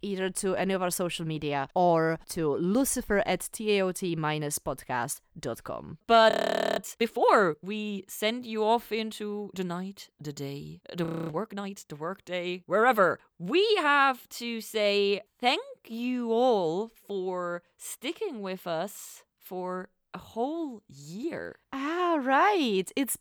either to any of our social media or to lucifer at taot podcast.com. But before we send you off into the night, the day, the work night, the work day, wherever, we have to say thank you all for sticking with us. For a whole year. Ah, right. It's